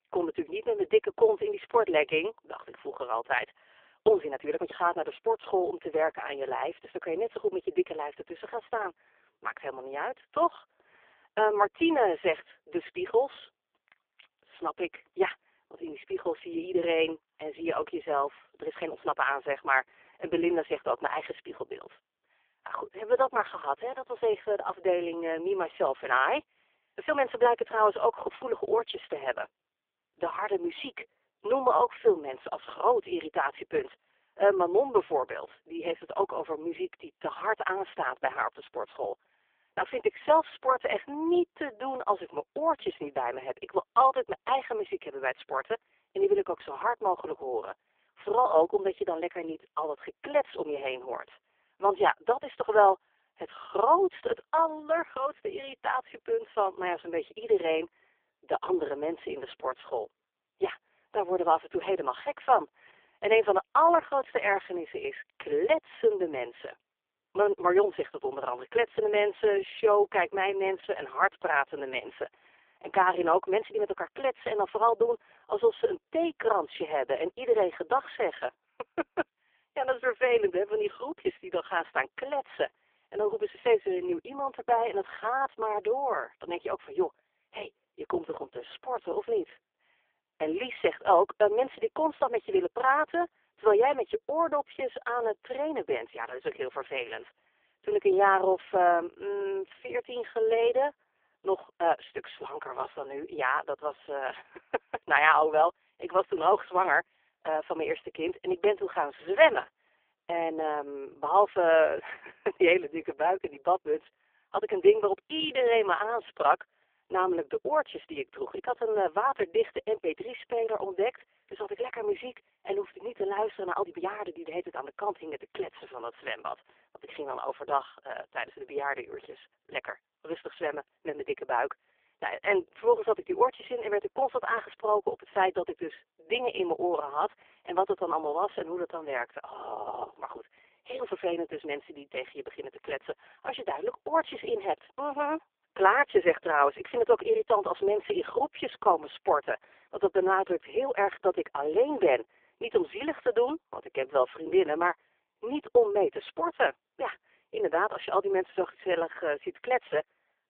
kon natuurlijk niet met mijn dikke kont in die sportlegging. Dacht ik vroeger altijd. Onzin natuurlijk, want je gaat naar de sportschool om te werken aan je lijf. Dus dan kan je net zo goed met je dikke lijf ertussen gaan staan. Maakt helemaal niet uit, toch? Uh, Martine zegt de spiegels. Snap ik. Ja, want in die spiegels zie je iedereen en zie je ook jezelf. Er is geen ontsnappen aan, zeg maar. En Belinda zegt ook mijn eigen spiegelbeeld. Nou goed, hebben we dat maar gehad, hè? Dat was even de afdeling uh, Me, Myself en I. Veel mensen blijken trouwens ook gevoelige oortjes te hebben. De harde muziek noemen ook veel mensen als groot irritatiepunt. Uh, Manon bijvoorbeeld, die heeft het ook over muziek die te hard aanstaat bij haar op de sportschool. Nou vind ik zelf sporten echt niet te doen als ik mijn oortjes niet bij me heb. Ik wil altijd mijn eigen muziek hebben bij het sporten en die wil ik ook zo hard mogelijk horen. Vooral ook omdat je dan lekker niet al dat geklets om je heen hoort. Want ja, dat is toch wel het grootste, het allergrootste irritatiepunt van, nou ja, zo'n beetje iedereen, de andere mensen in de sportschool. Ja, daar worden we af en toe helemaal gek van. En een van de allergrootste ergernissen is kletsende mensen. Marion zegt het onder andere, kletsende mensen, show-kijk-mij-mensen en hardpratende mensen. En Karin ook, mensen die met elkaar kletsen en dan vooral doen alsof ze een theekransje hebben en iedereen gedag zeggen. Ja, dat is vervelend, hè? Van die groepjes die dan gaan staan kletsen. En dan roepen ze steeds weer een nieuw iemand erbij en dat gaat maar door. Dan denk je ook van: joh, hé, hey, je komt toch om te sporten of niet? En Lies zegt ook: uh, mensen die constant met je willen praten, terwijl jij met je oordopjes aan het trainen bent. Ja, dat is ook heel vervelend. Toen ik een jaar of veertien uh, mm, geleden nog uh, een stuk slanker was dan nu. Ja, dat was. Uh... nou ja, oh wel. Ik was toen hoogzwanger. Uh, van mijn eerste kind. En ik ben toen gaan zwemmen. En uh, behalve uh, die hele dikke buik en die badmuts. Had ik een ding waarop iedereen me aansprak. Namelijk de oortjes die ik droeg. Ik had een waterdichte mp3 speler ontdekt. Dus had ik lekker muziek. En hoefde ik niet te luisteren naar al die bejaarden die de hele tijd aan de kant hingen te kletsen van dat zwembad. Want ik ging dan overdag uh, tijdens de bejaardenuurtjes lekker rustig zwemmen met mijn dikke buik. Nou, en vervolgens had ik die oortjes in en werd er constant aangesproken op het feit dat ik dus dingen in mijn oren had. En wat het dan allemaal was en hoe dat dan werkte. Oh, maar goed. Heel vervelend, dus mensen die tegen je beginnen te kletsen. Als je duidelijk oortjes in hebt. Mm-hmm. Klaartje zegt trouwens: Ik vind het ook irritant als mensen in groepjes komen sporten. Want dat benadrukt heel erg dat ik alleen ben. Niet om zielig te doen, want ik heb wel vriendinnen. Maar niet om mee te sporten. Ja, inderdaad, als je al die mensen zo gezellig uh, ziet kletsen.